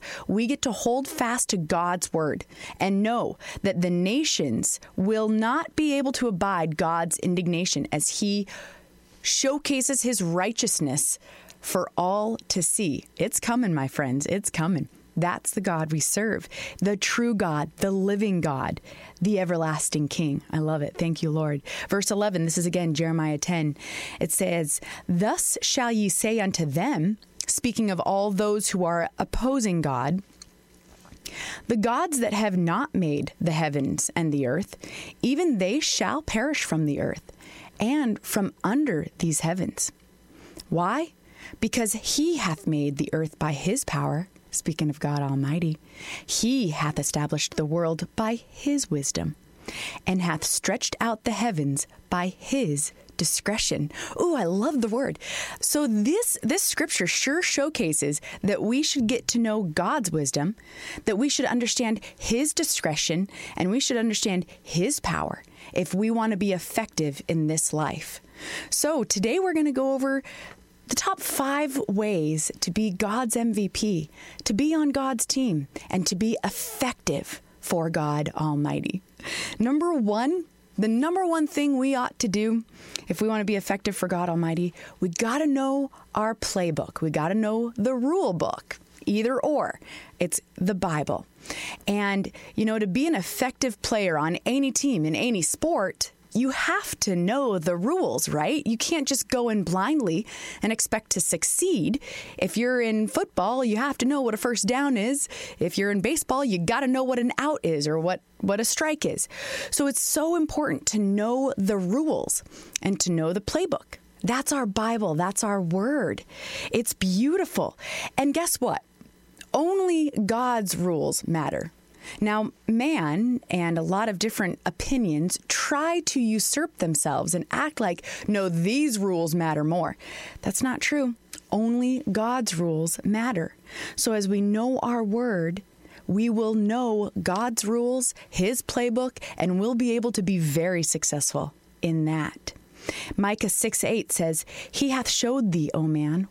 We get to hold fast to God's word and know that the nations will not be able to abide God's indignation as He showcases His righteousness for all to see. It's coming, my friends. It's coming. That's the God we serve, the true God, the living God, the everlasting King. I love it. Thank you, Lord. Verse 11, this is again Jeremiah 10. It says, Thus shall ye say unto them, speaking of all those who are opposing God, the gods that have not made the heavens and the earth, even they shall perish from the earth and from under these heavens. Why? Because he hath made the earth by his power speaking of god almighty he hath established the world by his wisdom and hath stretched out the heavens by his discretion ooh i love the word so this, this scripture sure showcases that we should get to know god's wisdom that we should understand his discretion and we should understand his power if we want to be effective in this life so today we're going to go over the top five ways to be god's mvp to be on God's team and to be effective for God Almighty. Number one, the number one thing we ought to do if we want to be effective for God Almighty, we got to know our playbook. We got to know the rule book, either or. It's the Bible. And, you know, to be an effective player on any team in any sport, you have to know the rules, right? You can't just go in blindly and expect to succeed. If you're in football, you have to know what a first down is. If you're in baseball, you got to know what an out is or what, what a strike is. So it's so important to know the rules and to know the playbook. That's our Bible, that's our word. It's beautiful. And guess what? Only God's rules matter. Now, man and a lot of different opinions try to usurp themselves and act like, no, these rules matter more. That's not true. Only God's rules matter. So, as we know our word, we will know God's rules, his playbook, and we'll be able to be very successful in that. Micah 6 8 says, He hath showed thee, O man,